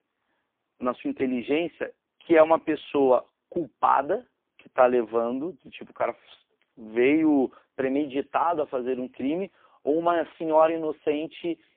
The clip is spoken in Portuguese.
na sua inteligência, que é uma pessoa culpada que tá levando, do tipo, o cara f- veio premeditado a fazer um crime, ou uma senhora inocente